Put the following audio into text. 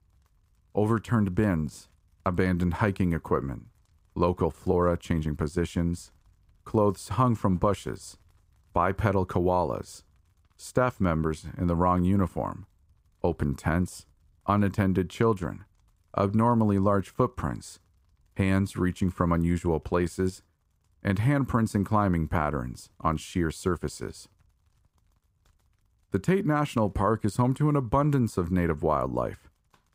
overturned bins, abandoned hiking equipment, local flora changing positions, clothes hung from bushes, bipedal koalas, staff members in the wrong uniform, open tents, unattended children, abnormally large footprints, hands reaching from unusual places, and handprints and climbing patterns on sheer surfaces. The Tate National Park is home to an abundance of native wildlife,